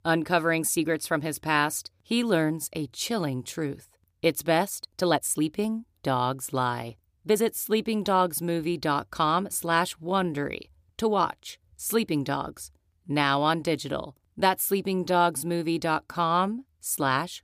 Uncovering secrets from his past, he learns a chilling truth. It's best to let sleeping dogs lie. Visit sleepingdogsmovie.com slash wondery to watch. Sleeping Dogs. Now on digital. That's sleepingdogsmovie.com slash